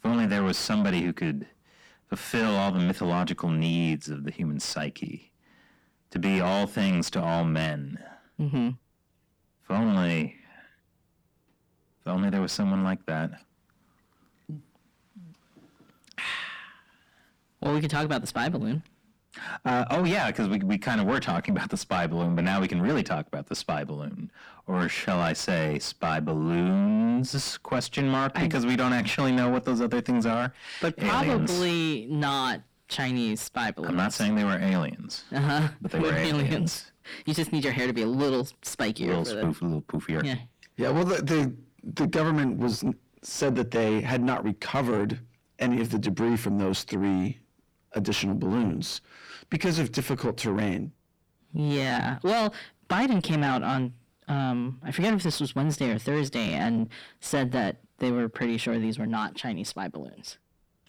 only there was somebody who could fulfill all the mythological needs of the human psyche to be all things to all men mm-hmm. if only if only there was someone like that Well we could talk about the spy balloon. Uh, oh yeah cuz we we kind of were talking about the spy balloon but now we can really talk about the spy balloon or shall i say spy balloons question mark I, because we don't actually know what those other things are. But probably aliens. not chinese spy balloons. I'm not saying they were aliens. Uh-huh. But they were aliens. aliens. You just need your hair to be a little spikier. A little, spoof, a little poofier. Yeah. Yeah well the, the the government was said that they had not recovered any of the debris from those 3 Additional balloons because of difficult terrain. Yeah. Well, Biden came out on, um, I forget if this was Wednesday or Thursday, and said that they were pretty sure these were not Chinese spy balloons.